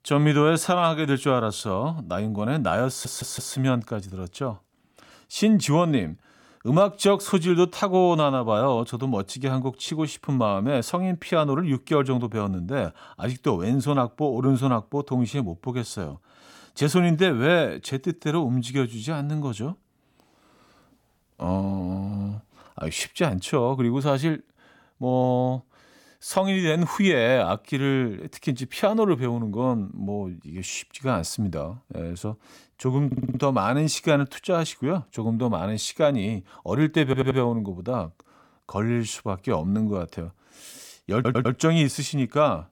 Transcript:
전미도의 사랑하게 될줄 알았어. 나윤권의 나였으면까지 들었죠. 신지원님. 음악적 소질도 타고나나 봐요. 저도 멋지게 한곡 치고 싶은 마음에 성인 피아노를 6개월 정도 배웠는데 아직도 왼손 악보, 오른손 악보 동시에 못 보겠어요. 제 손인데 왜제 뜻대로 움직여주지 않는 거죠? 어, 아, 쉽지 않죠. 그리고 사실, 뭐, 성인이 된 후에 악기를, 특히 이제 피아노를 배우는 건뭐 이게 쉽지가 않습니다. 그래서 조금 더 많은 시간을 투자하시고요. 조금 더 많은 시간이 어릴 때 배우는 것보다 걸릴 수밖에 없는 것 같아요. 열정이 있으시니까